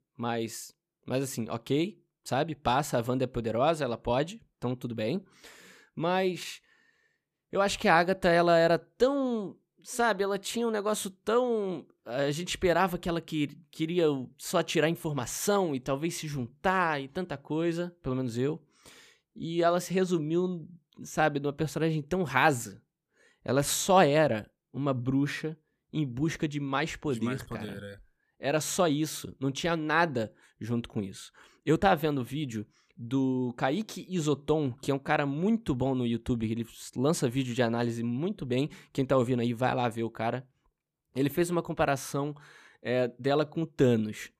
mas, mas, assim, ok, sabe? Passa, a Wanda é poderosa, ela pode, então tudo bem. Mas, eu acho que a Agatha, ela era tão. Sabe, ela tinha um negócio tão. A gente esperava que ela que... queria só tirar informação e talvez se juntar e tanta coisa, pelo menos eu. E ela se resumiu, sabe, numa personagem tão rasa. Ela só era uma bruxa em busca de mais poder. De mais cara. Poder, é. Era só isso. Não tinha nada junto com isso. Eu tava vendo o vídeo. Do Kaique Isoton, que é um cara muito bom no YouTube, ele lança vídeo de análise muito bem. Quem tá ouvindo aí, vai lá ver o cara. Ele fez uma comparação é, dela com o Thanos.